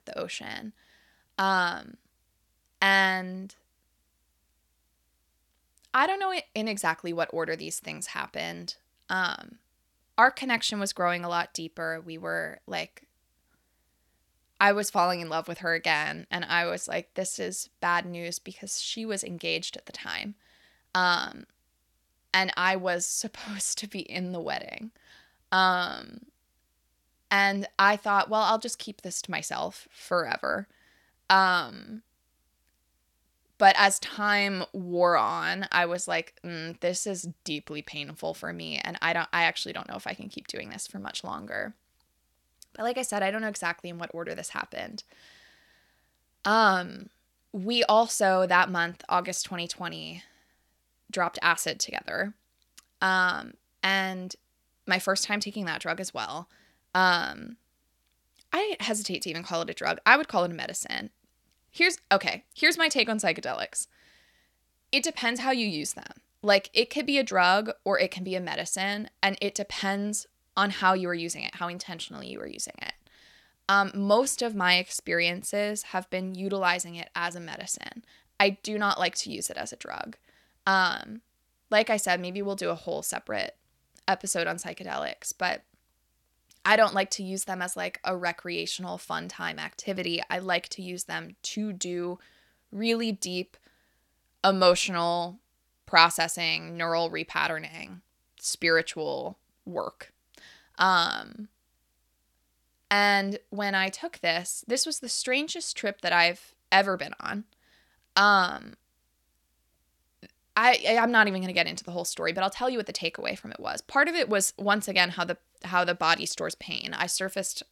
the ocean. Um, and I don't know in exactly what order these things happened. Um, our connection was growing a lot deeper. We were like, I was falling in love with her again, and I was like, "This is bad news because she was engaged at the time, um, and I was supposed to be in the wedding." Um, and I thought, "Well, I'll just keep this to myself forever." Um, but as time wore on, I was like, mm, "This is deeply painful for me, and I don't—I actually don't know if I can keep doing this for much longer." But like I said, I don't know exactly in what order this happened. Um, we also that month, August 2020, dropped acid together. Um, and my first time taking that drug as well. Um, I hesitate to even call it a drug. I would call it a medicine. Here's okay, here's my take on psychedelics. It depends how you use them. Like it could be a drug or it can be a medicine and it depends on how you are using it, how intentionally you are using it. Um, most of my experiences have been utilizing it as a medicine. i do not like to use it as a drug. Um, like i said, maybe we'll do a whole separate episode on psychedelics, but i don't like to use them as like a recreational fun time activity. i like to use them to do really deep emotional processing, neural repatterning, spiritual work um and when i took this this was the strangest trip that i've ever been on um I, I i'm not even gonna get into the whole story but i'll tell you what the takeaway from it was part of it was once again how the how the body stores pain i surfaced